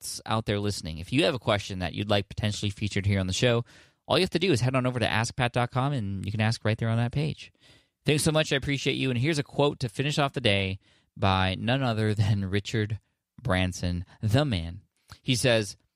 out there listening, if you have a question that you'd like potentially featured here on the show. All you have to do is head on over to askpat.com and you can ask right there on that page. Thanks so much. I appreciate you. And here's a quote to finish off the day by none other than Richard Branson, the man. He says